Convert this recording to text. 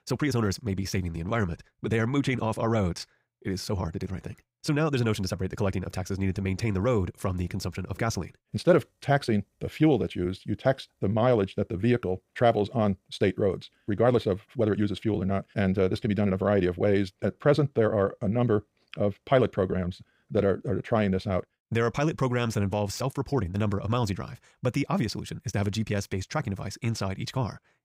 So Prius owners may be saving the environment, but they are mooching off our roads. It is so hard to do the right thing. So now there's a notion to separate the collecting of taxes needed to maintain the road from the consumption of gasoline. Instead of taxing the fuel that's used, you tax the mileage that the vehicle travels on state roads, regardless of whether it uses fuel or not. And uh, this can be done in a variety of ways. At present, there are a number of pilot programs that are, are trying this out. There are pilot programs that involve self reporting the number of miles you drive, but the obvious solution is to have a GPS based tracking device inside each car.